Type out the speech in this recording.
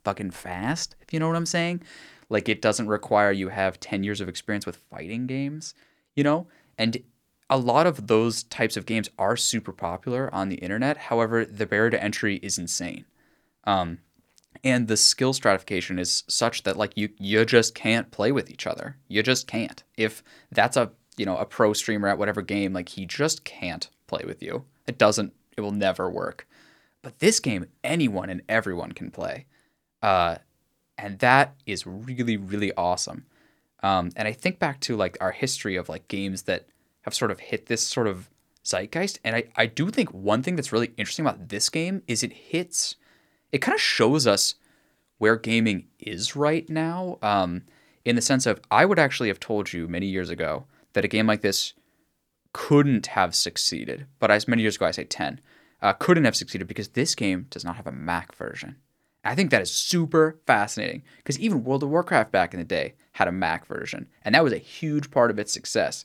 fucking fast. If you know what I'm saying, like it doesn't require you have ten years of experience with fighting games. You know, and a lot of those types of games are super popular on the internet. However, the barrier to entry is insane, um, and the skill stratification is such that like you you just can't play with each other. You just can't. If that's a you know a pro streamer at whatever game, like he just can't play with you. It doesn't. It will never work. But this game, anyone and everyone can play, uh, and that is really really awesome. Um, and I think back to like our history of like games that have sort of hit this sort of zeitgeist. And I, I do think one thing that's really interesting about this game is it hits. It kind of shows us where gaming is right now um, in the sense of I would actually have told you many years ago that a game like this couldn't have succeeded. But as many years ago I say 10 uh, couldn't have succeeded because this game does not have a Mac version i think that is super fascinating because even world of warcraft back in the day had a mac version and that was a huge part of its success